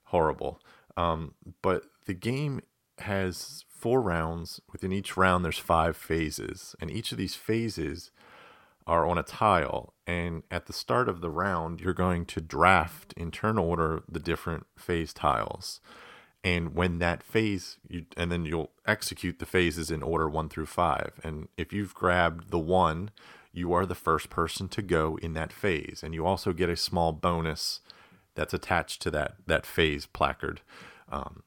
horrible. Um, but the game. Has four rounds. Within each round, there's five phases, and each of these phases are on a tile. And at the start of the round, you're going to draft in turn order the different phase tiles. And when that phase, you and then you'll execute the phases in order one through five. And if you've grabbed the one, you are the first person to go in that phase, and you also get a small bonus that's attached to that that phase placard. Um,